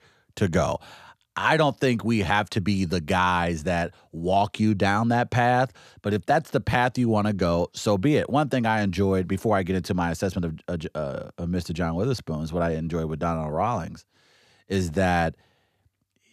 to go. I don't think we have to be the guys that walk you down that path, but if that's the path you want to go, so be it. One thing I enjoyed before I get into my assessment of, uh, uh, of Mr. John Witherspoons, what I enjoyed with Donald Rawlings is that